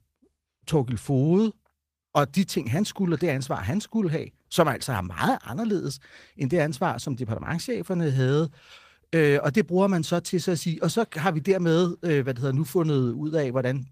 Torgild Fode og de ting, han skulle, og det ansvar, han skulle have, som altså har meget anderledes end det ansvar, som departementcheferne havde. Øh, og det bruger man så til så at sige, og så har vi dermed øh, hvad det hedder, nu fundet ud af, hvordan